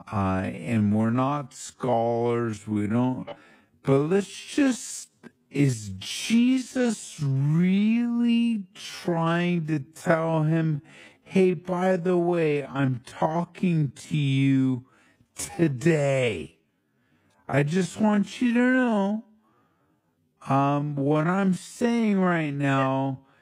uh, and we're not scholars. We don't, but let's just, is Jesus really trying to tell him, hey, by the way, I'm talking to you today? I just want you to know um, what I'm saying right now